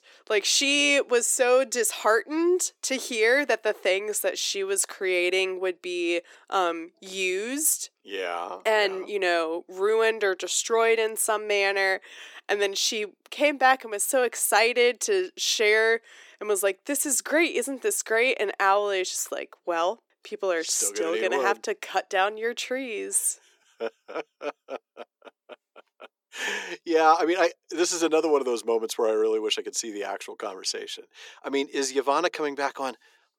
like she was so disheartened to hear that the things that she was creating would be um used, yeah, and yeah. you know, ruined or destroyed in some manner. And then she came back and was so excited to share and was like, This is great, isn't this great? And Owl is just like, Well, people are still, still gonna, gonna, gonna have to cut down your trees. yeah i mean I, this is another one of those moments where i really wish i could see the actual conversation i mean is yavana coming back on